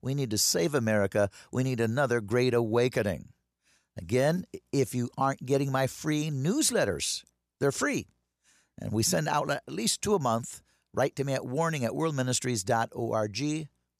we need to save america we need another great awakening again if you aren't getting my free newsletters they're free and we send out at least two a month write to me at warning at worldministries.org